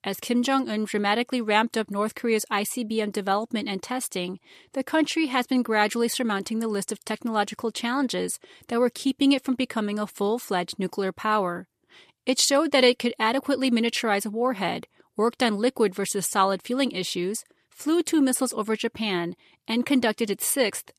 as Kim Jong Un dramatically ramped up North Korea's ICBM development and testing, the country has been gradually surmounting the list of technological challenges that were keeping it from becoming a full-fledged nuclear power. It showed that it could adequately miniaturize a warhead, worked on liquid versus solid fueling issues, flew two missiles over Japan, and conducted its sixth